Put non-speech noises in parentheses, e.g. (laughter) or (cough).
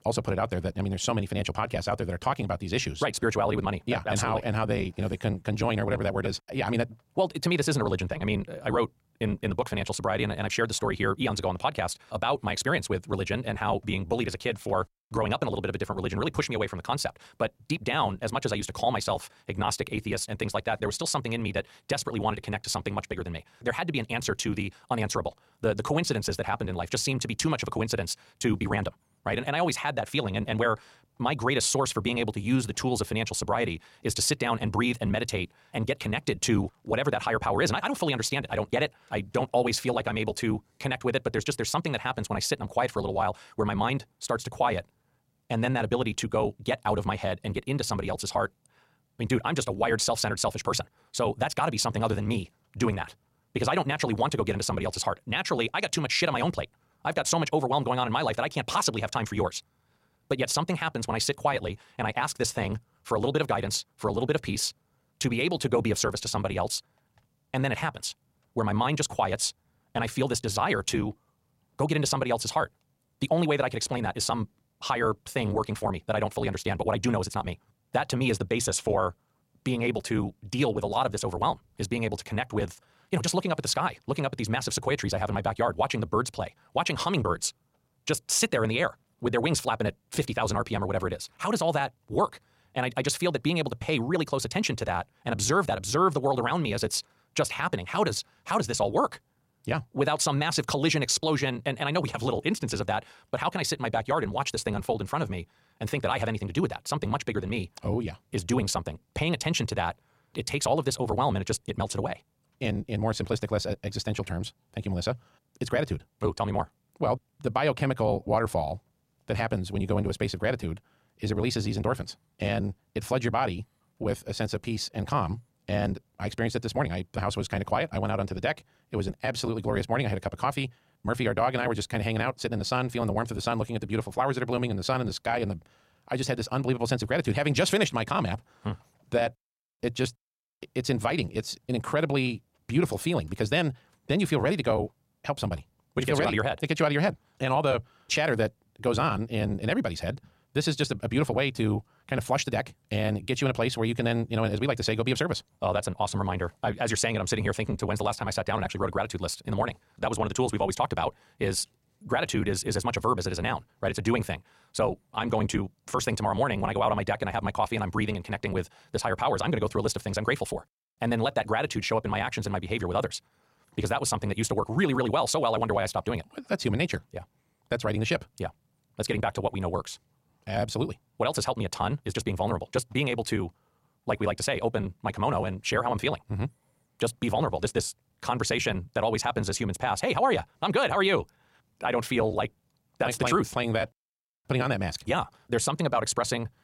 also put it out there that I mean, there's so many financial podcasts out there that are talking about these issues. Right, spirituality with money. Yeah, a- absolutely. and how and how they you know they can conjoin or whatever (laughs) that word is. Yeah, I mean that. Well, to me, this isn't a religion thing. I mean, I wrote. In, in the book Financial Sobriety, and, and I've shared the story here eons ago on the podcast about my experience with religion and how being bullied as a kid for growing up in a little bit of a different religion really pushed me away from the concept. But deep down, as much as I used to call myself agnostic, atheist, and things like that, there was still something in me that desperately wanted to connect to something much bigger than me. There had to be an answer to the unanswerable the the coincidences that happened in life just seemed to be too much of a coincidence to be random, right? And and I always had that feeling. And and where my greatest source for being able to use the tools of financial sobriety is to sit down and breathe and meditate and get connected to whatever that higher power is. And I, I don't fully understand it. I don't get it. I don't always feel like I'm able to connect with it but there's just there's something that happens when i sit and i'm quiet for a little while where my mind starts to quiet and then that ability to go get out of my head and get into somebody else's heart i mean dude i'm just a wired self-centered selfish person so that's got to be something other than me doing that because i don't naturally want to go get into somebody else's heart naturally i got too much shit on my own plate I've got so much overwhelm going on in my life that I can't possibly have time for yours. But yet, something happens when I sit quietly and I ask this thing for a little bit of guidance, for a little bit of peace, to be able to go be of service to somebody else. And then it happens where my mind just quiets and I feel this desire to go get into somebody else's heart. The only way that I could explain that is some higher thing working for me that i don't fully understand but what i do know is it's not me that to me is the basis for being able to deal with a lot of this overwhelm is being able to connect with you know just looking up at the sky looking up at these massive sequoia trees i have in my backyard watching the birds play watching hummingbirds just sit there in the air with their wings flapping at 50,000 rpm or whatever it is how does all that Work And I, I just feel that being able to pay really close attention to that and observe that, observe the world around me as it's just happening. How does, how does this all work? Yeah, Without some massive collision explosion, and, and I know we have little instances of that, but how can I sit in my backyard and watch this thing unfold in front of me and think that I have anything to do with that? Something much bigger than me, Oh yeah, is doing something paying attention to that it takes all of this overwhelm and it just it melts it away in in more simplistic less existential terms thank you melissa it's gratitude oh tell me more well the biochemical waterfall that happens when you go into a space of gratitude is it releases these endorphins and it floods your body with a sense of peace and calm and I experienced it this morning I, The house was kind of quiet. I went out onto the deck. It was an absolutely glorious morning. I had a cup of coffee. Murphy, our dog, and I were just kind of hanging out, sitting in the sun, feeling the warmth of the sun, looking at the beautiful flowers that are blooming and the sun and the sky and the I just had this unbelievable sense of gratitude, having just finished my com app hmm. that it just it's inviting it's an incredibly Beautiful feeling because then, then you feel ready to go help somebody, which you gets you out of your head. It gets you out of your head, and all the chatter that goes on in in everybody's head. This is just a, a beautiful way to kind of flush the deck and get you in a place where you can then you know, as we like to say, go be of service. Oh, that's an awesome reminder. I, as you're saying it, I'm sitting here thinking, to when's the last time I sat down and actually wrote a gratitude list in the morning? That was one of the tools we've always talked about is gratitude is, is as much a verb as it is a noun, right? It's a doing thing. So I'm going to first thing tomorrow morning when I go out on my deck and I have my coffee and I'm breathing and connecting with this higher power I'm going to go through a list of things I'm grateful for. And then let that gratitude show up in my actions and my behavior with others because that was something that used to work really, really well. So well, I wonder why I stopped doing it. That's human nature. Yeah. That's riding the ship. Yeah, that's getting back to what we know works. Absolutely. What else has helped me a ton is just being vulnerable. Just being able to, like we like to say, open my kimono and share how I'm feeling. Mm-hmm. Just be vulnerable. This this conversation that always happens as humans pass. Hey, how are you? I'm good. How are you? I don't feel like that's like, the playing, truth. Playing that. Putting on that mask. Yeah. There's something about expressing